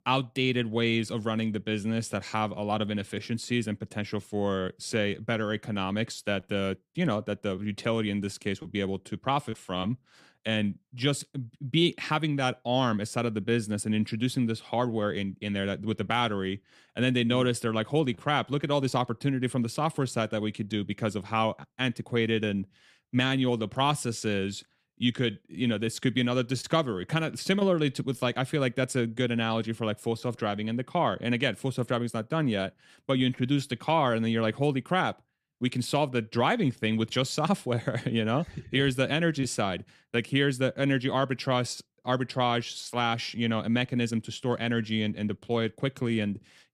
outdated ways of running the business that have a lot of inefficiencies and potential for say better economics that the you know that the utility in this case would be able to profit from and just be having that arm inside of the business and introducing this hardware in in there that, with the battery and then they notice they're like holy crap look at all this opportunity from the software side that we could do because of how antiquated and manual the processes you could you know this could be another discovery kind of similarly to with like i feel like that's a good analogy for like full self driving in the car and again full self driving is not done yet but you introduce the car and then you're like holy crap we can solve the driving thing with just software you know here's the energy side like here's the energy arbitrage arbitrage slash you know a mechanism to store energy and, and deploy it quickly and